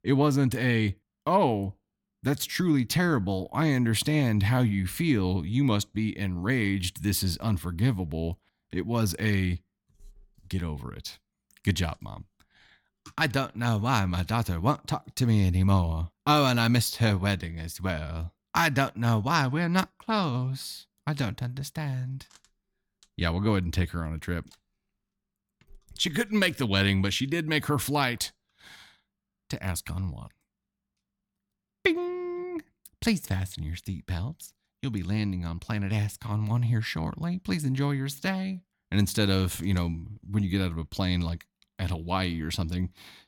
it wasn't a oh. That's truly terrible. I understand how you feel. You must be enraged. This is unforgivable. It was a get over it. Good job, mom. I don't know why my daughter won't talk to me anymore. Oh, and I missed her wedding as well. I don't know why we're not close. I don't understand. Yeah, we'll go ahead and take her on a trip. She couldn't make the wedding, but she did make her flight to Ask On One. Please fasten your seat belts. You'll be landing on planet Ascon One here shortly. Please enjoy your stay. And instead of you know when you get out of a plane like at Hawaii or something,